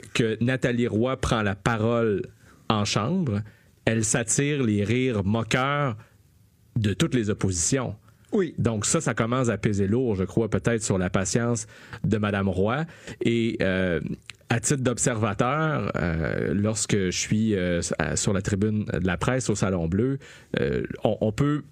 que Nathalie Roy prend la parole en chambre, elle s'attire les rires moqueurs de toutes les oppositions. Oui. Donc ça, ça commence à peser lourd, je crois, peut-être, sur la patience de Madame Roy. Et... Euh, à titre d'observateur, euh, lorsque je suis euh, sur la tribune de la presse au Salon Bleu, euh, on, on peut